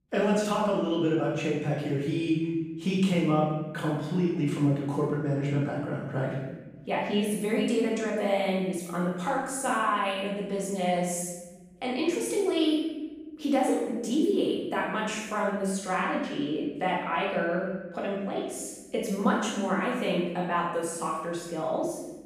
and let's talk a little bit about chapek here he, he came up completely from like a corporate management background, right? right. Yeah, he's very data driven. He's on the park side of the business. And interestingly, he doesn't deviate that much from the strategy that Iger put in place. It's much more, I think, about those softer skills